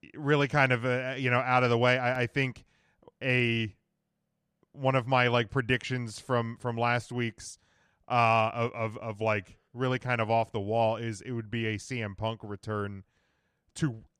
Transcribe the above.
really kind of uh, you know, out of the way, I, I think a one of my like predictions from from last week's uh, of, of of like really kind of off the wall is it would be a CM Punk return to